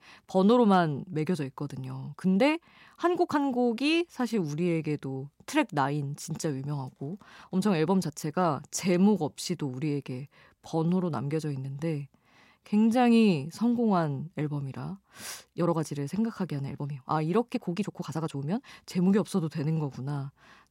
번호로만 매겨져 있거든요. 근데 한곡한 곡이 사실 우리에게도 트랙 9 진짜 유명하고 엄청 앨범 자체가 제목 없이도 우리에게 번호로 남겨져 있는데 굉장히 성공한 앨범이라 여러 가지를 생각하게 하는 앨범이에요. 아, 이렇게 곡이 좋고 가사가 좋으면 제목이 없어도 되는 거구나.